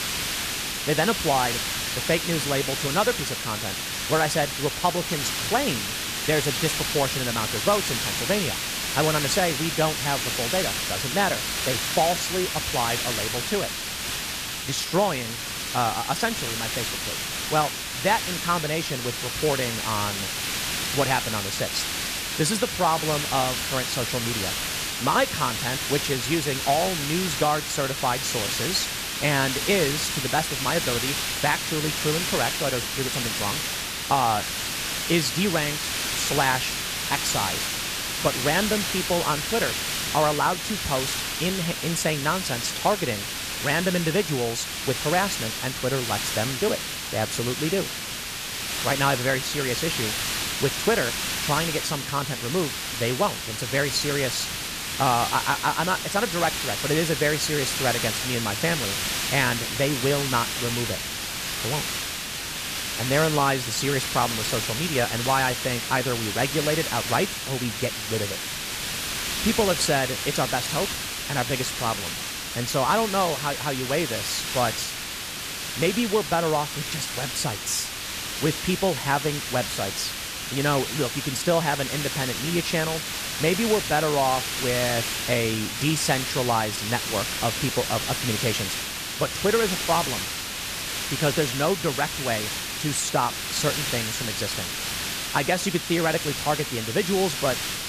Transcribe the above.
They then applied the fake news label to another piece of content where I said Republicans claim there's a disproportionate amount of votes in Pennsylvania. I went on to say we don't have the full data. Doesn't matter. They falsely applied a label to it, destroying uh, essentially my Facebook page. Well, that in combination with reporting on what happened on the 6th? This is the problem of current social media. My content, which is using all NewsGuard certified sources and is, to the best of my ability, factually true and correct, though I do get something wrong, uh, is deranked, slashed, excised. But random people on Twitter are allowed to post insane nonsense targeting random individuals with harassment, and Twitter lets them do it. They absolutely do right now i have a very serious issue with twitter trying to get some content removed they won't and it's a very serious uh, I, I, I'm not, it's not a direct threat but it is a very serious threat against me and my family and they will not remove it they won't and therein lies the serious problem with social media and why i think either we regulate it outright or we get rid of it people have said it's our best hope and our biggest problem and so i don't know how, how you weigh this but maybe we're better off with just websites with people having websites. You know, look, you can still have an independent media channel. Maybe we're better off with a decentralized network of people, of, of communications. But Twitter is a problem because there's no direct way to stop certain things from existing. I guess you could theoretically target the individuals, but